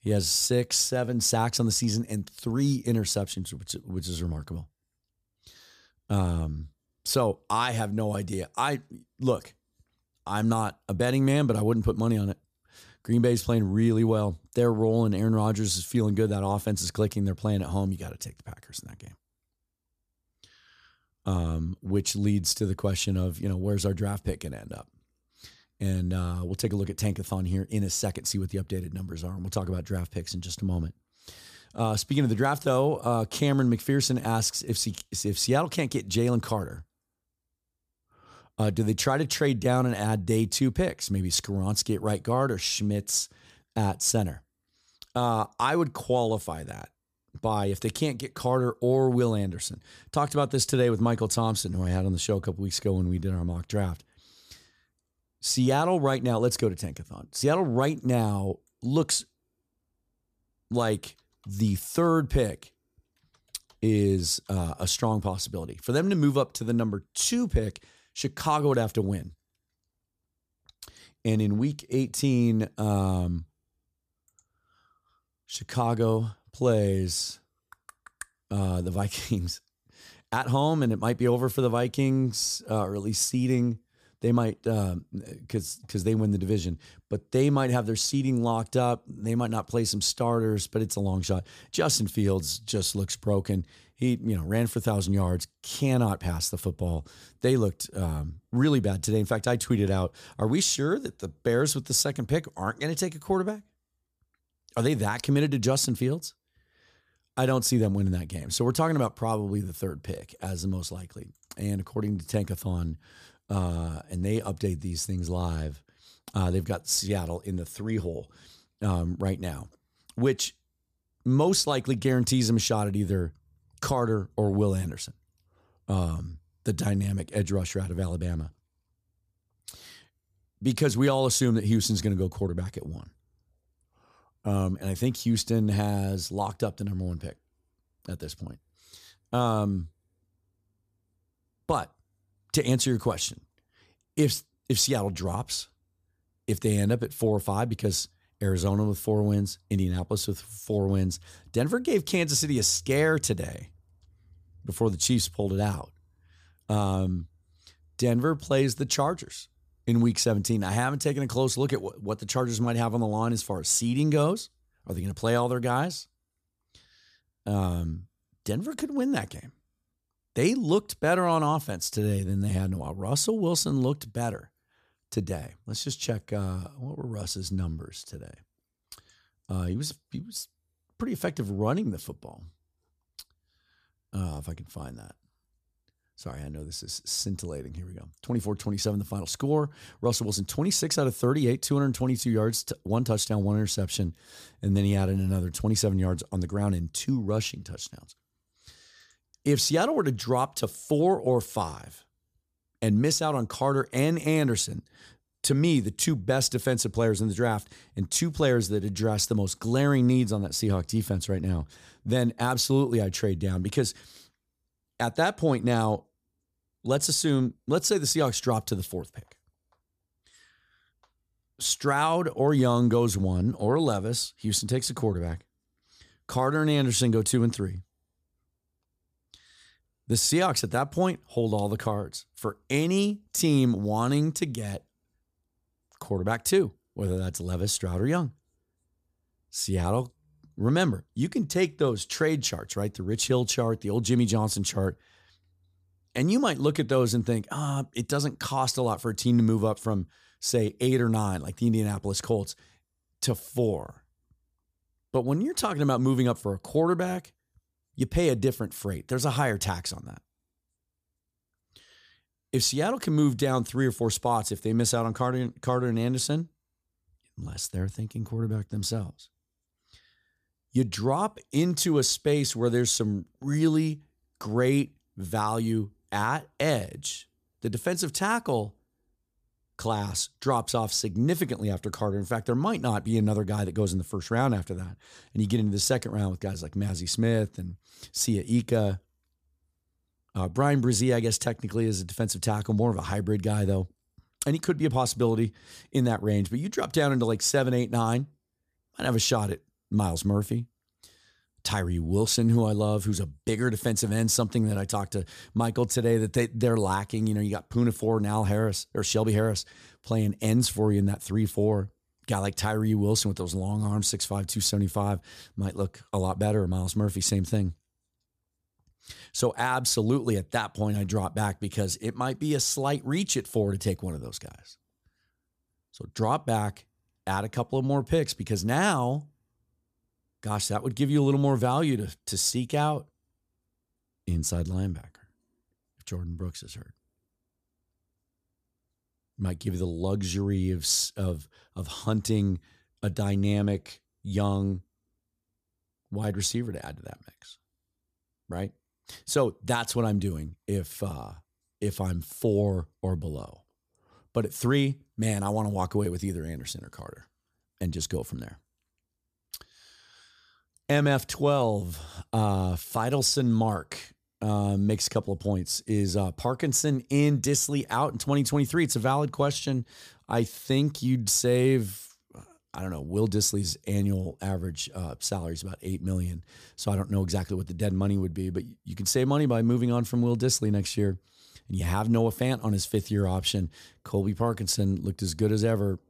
he has 6 7 sacks on the season and 3 interceptions which, which is remarkable um so i have no idea i look i'm not a betting man but i wouldn't put money on it green Bay's playing really well they're rolling aaron rodgers is feeling good that offense is clicking they're playing at home you got to take the packers in that game um, which leads to the question of, you know, where's our draft pick going to end up? And uh, we'll take a look at Tankathon here in a second, see what the updated numbers are. And we'll talk about draft picks in just a moment. Uh, speaking of the draft, though, uh, Cameron McPherson asks if C- if Seattle can't get Jalen Carter, uh, do they try to trade down and add day two picks? Maybe Skaronski at right guard or Schmitz at center? Uh, I would qualify that. By if they can't get Carter or Will Anderson. Talked about this today with Michael Thompson, who I had on the show a couple weeks ago when we did our mock draft. Seattle right now, let's go to Tankathon. Seattle right now looks like the third pick is uh, a strong possibility. For them to move up to the number two pick, Chicago would have to win. And in week 18, um, Chicago plays uh, the Vikings at home and it might be over for the Vikings uh, or at least seating they might because um, because they win the division but they might have their seating locked up they might not play some starters but it's a long shot Justin Fields just looks broken he you know ran for thousand yards cannot pass the football they looked um, really bad today in fact I tweeted out are we sure that the Bears with the second pick aren't going to take a quarterback are they that committed to Justin Fields I don't see them winning that game. So, we're talking about probably the third pick as the most likely. And according to Tankathon, uh, and they update these things live, uh, they've got Seattle in the three hole um, right now, which most likely guarantees them a shot at either Carter or Will Anderson, um, the dynamic edge rusher out of Alabama. Because we all assume that Houston's going to go quarterback at one. Um, and I think Houston has locked up the number one pick at this point. Um, but to answer your question, if if Seattle drops, if they end up at four or five because Arizona with four wins, Indianapolis with four wins, Denver gave Kansas City a scare today before the Chiefs pulled it out. Um, Denver plays the Chargers. In week 17, I haven't taken a close look at what the Chargers might have on the line as far as seeding goes. Are they going to play all their guys? Um, Denver could win that game. They looked better on offense today than they had in a while. Russell Wilson looked better today. Let's just check uh, what were Russ's numbers today. Uh, he was he was pretty effective running the football. Uh, if I can find that sorry, i know this is scintillating here we go. 24-27, the final score. russell wilson 26 out of 38, 222 yards, to one touchdown, one interception. and then he added another 27 yards on the ground in two rushing touchdowns. if seattle were to drop to four or five and miss out on carter and anderson, to me, the two best defensive players in the draft and two players that address the most glaring needs on that Seahawks defense right now, then absolutely i trade down because at that point now, Let's assume, let's say the Seahawks drop to the fourth pick. Stroud or Young goes one or Levis. Houston takes a quarterback. Carter and Anderson go two and three. The Seahawks at that point hold all the cards for any team wanting to get quarterback two, whether that's Levis, Stroud, or Young. Seattle, remember, you can take those trade charts, right? The Rich Hill chart, the old Jimmy Johnson chart. And you might look at those and think, ah, oh, it doesn't cost a lot for a team to move up from, say, eight or nine, like the Indianapolis Colts, to four. But when you're talking about moving up for a quarterback, you pay a different freight. There's a higher tax on that. If Seattle can move down three or four spots, if they miss out on Carter and Anderson, unless they're thinking quarterback themselves, you drop into a space where there's some really great value. At edge, the defensive tackle class drops off significantly after Carter. In fact, there might not be another guy that goes in the first round after that. And you get into the second round with guys like Mazzy Smith and Sia Ika. Uh, Brian Brzee, I guess, technically is a defensive tackle, more of a hybrid guy, though. And he could be a possibility in that range. But you drop down into like seven, eight, nine, 8, 9, might have a shot at Miles Murphy tyree wilson who i love who's a bigger defensive end something that i talked to michael today that they, they're lacking you know you got puna four now harris or shelby harris playing ends for you in that three four guy like tyree wilson with those long arms 6'5", 275, might look a lot better miles murphy same thing so absolutely at that point i drop back because it might be a slight reach at four to take one of those guys so drop back add a couple of more picks because now Gosh, that would give you a little more value to to seek out inside linebacker if Jordan Brooks is hurt. Might give you the luxury of of of hunting a dynamic young wide receiver to add to that mix, right? So that's what I'm doing if uh, if I'm four or below, but at three, man, I want to walk away with either Anderson or Carter and just go from there mf12 uh fidelson mark uh, makes a couple of points is uh parkinson in disley out in 2023 it's a valid question i think you'd save i don't know will disley's annual average uh, salary is about 8 million so i don't know exactly what the dead money would be but you can save money by moving on from will disley next year and you have Noah Fant on his fifth-year option. Colby Parkinson looked as good as ever.